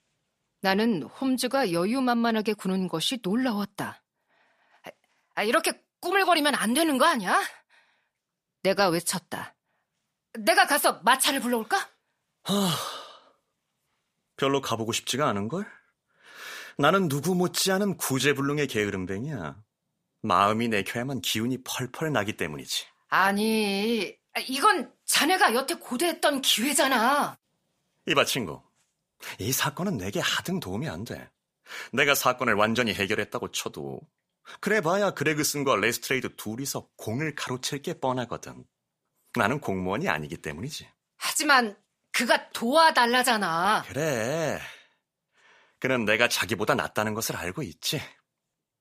나는 홈즈가 여유만만하게 구는 것이 놀라웠다. 아, 이렇게 꾸물거리면 안 되는 거 아니야? 내가 외쳤다. 내가 가서 마차를 불러올까? 별로 가보고 싶지가 않은걸? 나는 누구 못지않은 구제불능의 게으름뱅이야. 마음이 내켜야만 기운이 펄펄 나기 때문이지. 아니, 이건 자네가 여태 고대했던 기회잖아. 이봐, 친구. 이 사건은 내게 하등 도움이 안 돼. 내가 사건을 완전히 해결했다고 쳐도, 그래봐야 그레그슨과 레스트레이드 둘이서 공을 가로챌 게 뻔하거든. 나는 공무원이 아니기 때문이지. 하지만 그가 도와달라잖아. 그래. 그는 내가 자기보다 낫다는 것을 알고 있지.